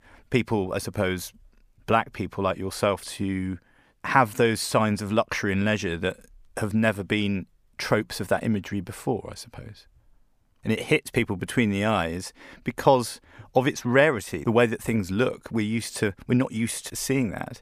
people, I suppose, black people like yourself, to have those signs of luxury and leisure that have never been tropes of that imagery before, I suppose. And it hits people between the eyes because of its rarity, the way that things look, we're used to we're not used to seeing that,